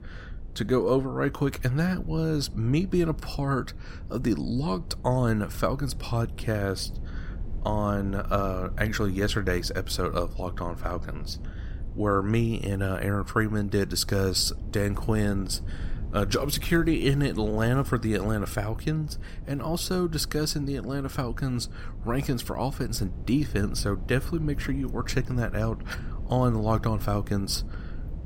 To go over right quick. And that was me being a part of the Locked On Falcons podcast on, uh, actually yesterday's episode of Locked On Falcons, where me and, uh, Aaron Freeman did discuss Dan Quinn's, uh, job security in Atlanta for the Atlanta Falcons and also discussing the Atlanta Falcons rankings for offense and defense. So definitely make sure you are checking that out on the Locked On Falcons.